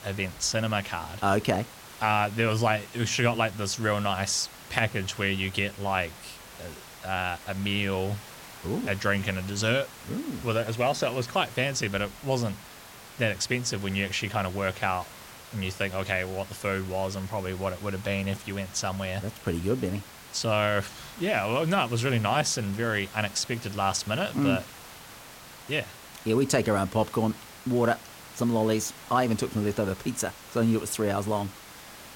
event cinema card. Okay, uh, there was like she got like this real nice package where you get like a, uh, a meal, Ooh. a drink, and a dessert Ooh. with it as well. So it was quite fancy, but it wasn't. That expensive when you actually kind of work out and you think, okay, well, what the food was and probably what it would have been if you went somewhere. That's pretty good, Benny. So, yeah, well, no, it was really nice and very unexpected last minute, mm. but yeah, yeah, we take around popcorn, water, some lollies. I even took some leftover pizza because I knew it was three hours long.